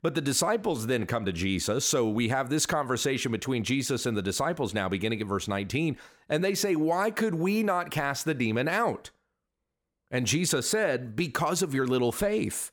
But the disciples then come to Jesus. So we have this conversation between Jesus and the disciples now, beginning at verse 19. And they say, Why could we not cast the demon out? And Jesus said, Because of your little faith.